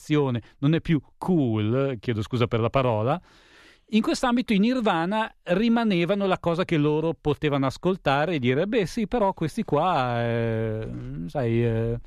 non è più cool, chiedo scusa per la parola. In quest'ambito in Nirvana rimanevano la cosa che loro potevano ascoltare e dire: Beh sì, però questi qua eh, sai, eh,